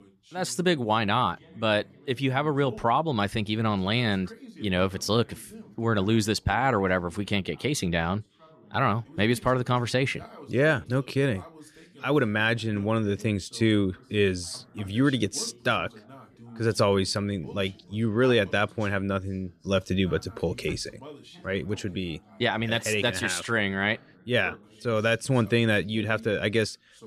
that's the big why not. But if you have a real problem, I think even on land, you know, if it's look, if we're gonna lose this pad or whatever, if we can't get casing down, I don't know, maybe it's part of the conversation. Yeah, no kidding. I would imagine one of the things too is if you were to get stuck, because that's always something like you really at that point have nothing left to do but to pull casing right which would be yeah i mean a that's that's your happen. string right yeah so that's one thing that you'd have to i guess